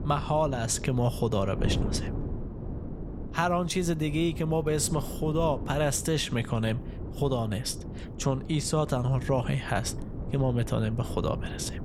محال است که ما خدا را بشناسیم هر آن چیز دیگه ای که ما به اسم خدا پرستش میکنیم خدا نیست چون عیسی تنها راهی هست که ما میتونیم به خدا برسیم